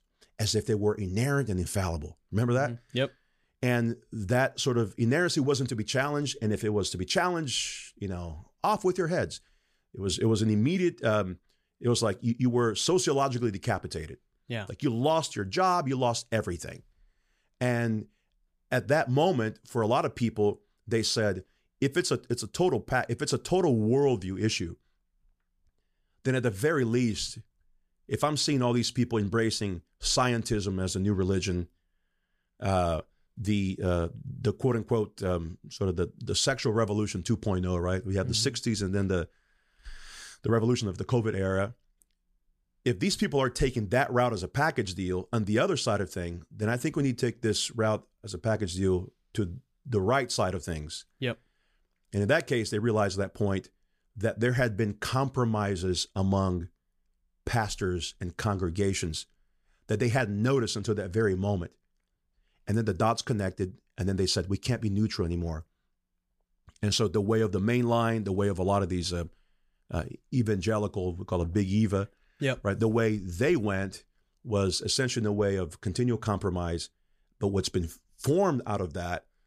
as if they were inerrant and infallible. Remember that? Mm-hmm. Yep. And that sort of inerrancy wasn't to be challenged. And if it was to be challenged, you know, off with your heads. It was it was an immediate um it was like you, you were sociologically decapitated yeah like you lost your job you lost everything and at that moment for a lot of people they said if it's a it's a total if it's a total worldview issue then at the very least if I'm seeing all these people embracing scientism as a new religion uh the uh the quote-unquote um sort of the the sexual revolution 2.0 right we had mm-hmm. the 60s and then the the revolution of the COVID era. If these people are taking that route as a package deal on the other side of thing, then I think we need to take this route as a package deal to the right side of things. Yep. And in that case, they realized at that point that there had been compromises among pastors and congregations that they hadn't noticed until that very moment. And then the dots connected, and then they said, We can't be neutral anymore. And so the way of the main line, the way of a lot of these uh, uh evangelical we call it big eva yeah right the way they went was essentially in the way of continual compromise but what's been formed out of that